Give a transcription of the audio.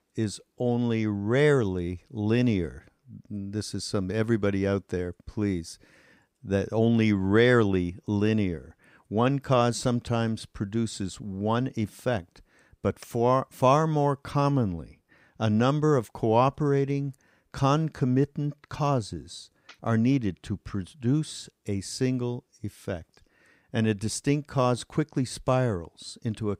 is only rarely linear. This is some everybody out there, please. That only rarely linear. One cause sometimes produces one effect, but far, far more commonly, a number of cooperating, concomitant causes are needed to produce a single effect, and a distinct cause quickly spirals into a